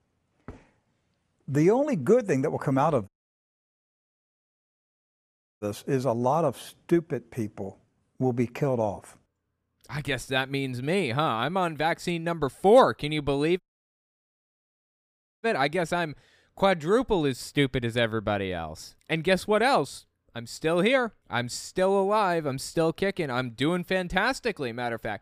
The only good thing that will come out of this is a lot of stupid people will be killed off. I guess that means me, huh? I'm on vaccine number four. Can you believe it? I guess I'm quadruple as stupid as everybody else. And guess what else? I'm still here. I'm still alive. I'm still kicking. I'm doing fantastically. Matter of